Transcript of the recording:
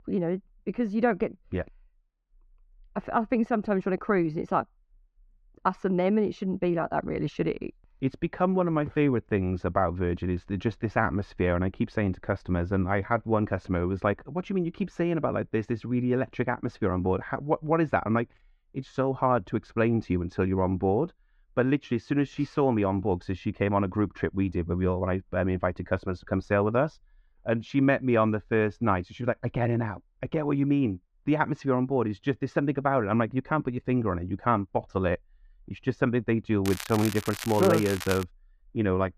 you know, because you don't get... Yeah. I, f- I think sometimes you're on a cruise, and it's like, us and them, them, and it shouldn't be like that, really, should it? It's become one of my favorite things about Virgin is just this atmosphere. And I keep saying to customers, and I had one customer who was like, What do you mean you keep saying about like this, this really electric atmosphere on board? How, what, what is that? I'm like, It's so hard to explain to you until you're on board. But literally, as soon as she saw me on board, because so she came on a group trip we did where we all, when I um, invited customers to come sail with us, and she met me on the first night, so she was like, I get it now. I get what you mean. The atmosphere on board is just, there's something about it. I'm like, You can't put your finger on it, you can't bottle it. It's just something they do with so many different small uh. layers of, you know, like